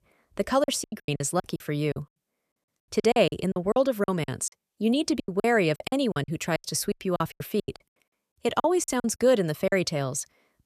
The color sea green is lucky for you. Today in the world of romance, you need to be wary of anyone who tries to sweep you off your feet. It always sounds good in the fairy tales,